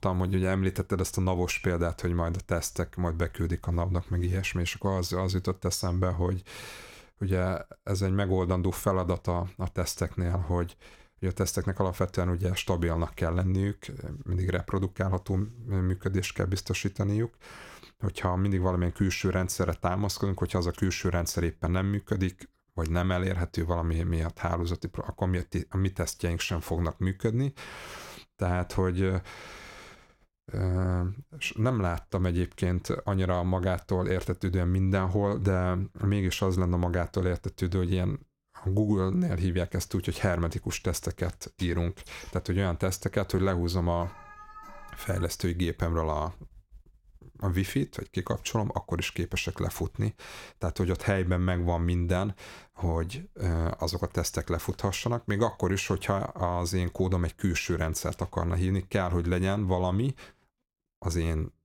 hogy ugye említetted ezt a navos példát, hogy majd a tesztek majd beküldik a napnak meg ilyesmi, és akkor az, az jutott eszembe, hogy ugye ez egy megoldandó feladat a teszteknél, hogy a teszteknek alapvetően ugye stabilnak kell lenniük, mindig reprodukálható működést kell biztosítaniuk, hogyha mindig valamilyen külső rendszerre támaszkodunk, hogyha az a külső rendszer éppen nem működik, vagy nem elérhető valami miatt hálózati a, komjeti, a mi tesztjeink sem fognak működni, tehát, hogy e, nem láttam egyébként annyira magától értetődően mindenhol, de mégis az lenne magától értetődő, hogy ilyen, a Google-nél hívják ezt úgy, hogy hermetikus teszteket írunk, tehát, hogy olyan teszteket, hogy lehúzom a fejlesztői gépemről a a wifi-t, vagy kikapcsolom, akkor is képesek lefutni. Tehát, hogy ott helyben megvan minden, hogy azok a tesztek lefuthassanak. Még akkor is, hogyha az én kódom egy külső rendszert akarna hívni, kell, hogy legyen valami az én